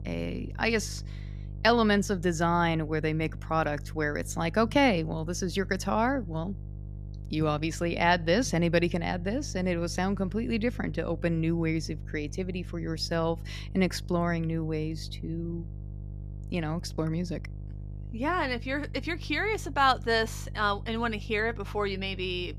a i guess elements of design where they make a product where it's like okay well this is your guitar well you obviously add this anybody can add this and it will sound completely different to open new ways of creativity for yourself and exploring new ways to you know explore music yeah and if you're if you're curious about this uh, and you want to hear it before you maybe